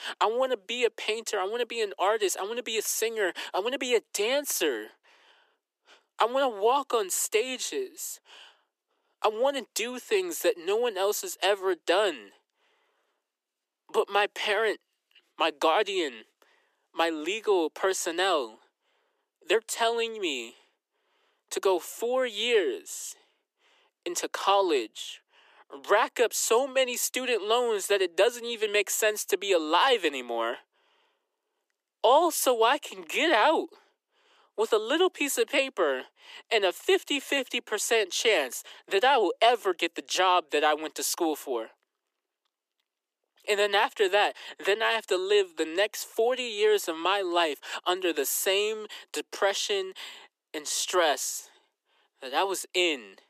I want to be a painter. I want to be an artist. I want to be a singer. I want to be a dancer. I want to walk on stages. I want to do things that no one else has ever done. But my parent, my guardian, my legal personnel, they're telling me. To go four years into college, rack up so many student loans that it doesn't even make sense to be alive anymore. All so I can get out with a little piece of paper and a 50 percent chance that I will ever get the job that I went to school for. And then after that, then I have to live the next forty years of my life under the same depression. And stress that I was in